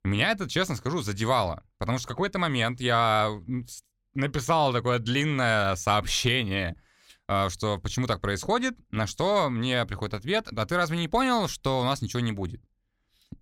меня это честно скажу задевало, потому что в какой-то момент я написал такое длинное сообщение что почему так происходит на что мне приходит ответ да ты разве не понял что у нас ничего не будет